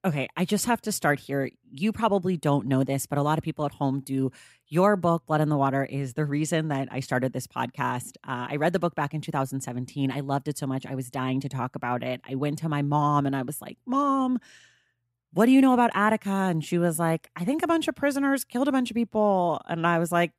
Okay, I just have to start here. You probably don't know this, but a lot of people at home do. Your book, Blood in the Water, is the reason that I started this podcast. Uh, I read the book back in 2017. I loved it so much. I was dying to talk about it. I went to my mom and I was like, Mom. What do you know about Attica? And she was like, I think a bunch of prisoners killed a bunch of people. And I was like,